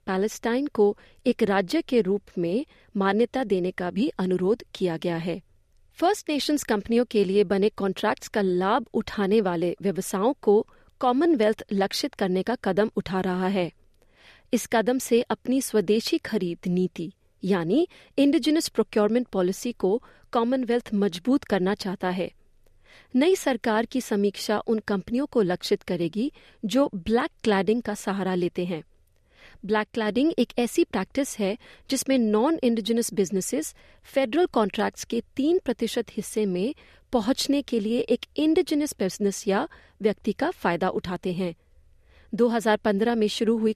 Palestine को एक राज्य के रूप में मान्यता देने का भी अनुरोध किया गया है फर्स्ट नेशंस कंपनियों के लिए बने कॉन्ट्रैक्ट्स का लाभ उठाने वाले व्यवसायों को कॉमनवेल्थ लक्षित करने का कदम उठा रहा है इस कदम से अपनी स्वदेशी खरीद नीति यानी इंडिजिनस प्रोक्योरमेंट पॉलिसी को कॉमनवेल्थ मजबूत करना चाहता है नई सरकार की समीक्षा उन कंपनियों को लक्षित करेगी जो ब्लैक क्लैडिंग का सहारा लेते हैं ब्लैक क्लैडिंग एक ऐसी प्रैक्टिस है जिसमें non indigenous businesses federal contracts के तीन प्रतिशत हिस्से में पहुंचने के लिए एक इंडिजिनस बिजनेस या व्यक्ति का फायदा उठाते हैं 2015 में शुरू